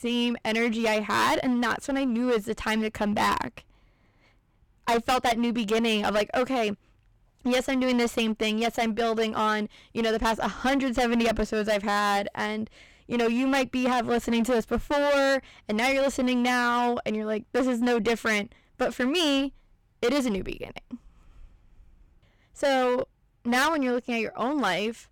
energy I had and that's when I knew it was the time to come back. I felt that new beginning of like, okay, yes, I'm doing the same thing. Yes, I'm building on, you know, the past 170 episodes I've had and you know, you might be have listening to this before and now you're listening now and you're like this is no different, but for me, it is a new beginning. So, now when you're looking at your own life,